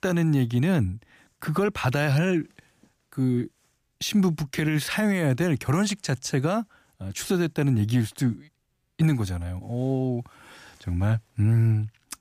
얘기는 그걸 받아야 할그 신부 부케를 사용해야 될 결혼식 자체가 취소됐다는 얘기일 수도 있는 거잖아요. 오 정말 음.